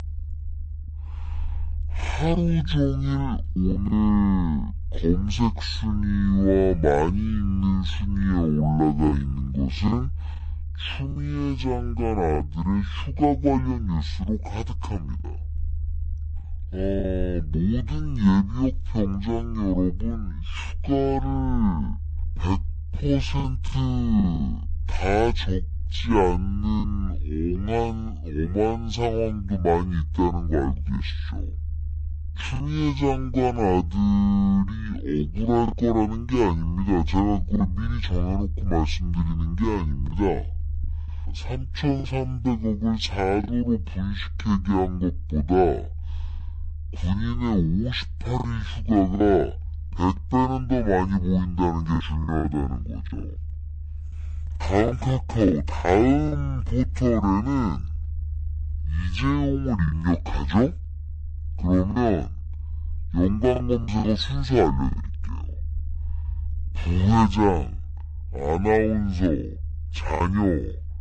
하루 종일 오늘 검색 순위와 많이 읽는 순위에 올라가 있는 것은 추미애 장관 아들의 휴가 관련 뉴스로 가득합니다. 어, 모든 예비역 병장 여러분 휴가를 100%다 적지 않는 엉한, 엄한 상황도 많이 있다는 거 알고 계시죠? 추미애 장관 아들이 억울할 거라는 게 아닙니다. 제가 그걸 미리 정해놓고 말씀드리는 게 아닙니다. 3,300억을 4조로 분식하게 한 것보다 군인의 58일 휴가가 100배는 더 많이 보인다는 게 중요하다는 거죠. 다음 카카오, 다음 포털에는 이재용을 입력하죠? 그러면 연관 검색어 순서 알려드릴게요. 부회장, 아나운서, 자녀,